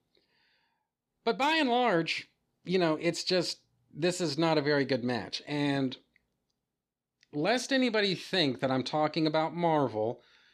But by and large, you know, it's just, this is not a very good match. And lest anybody think that I'm talking about Marvel,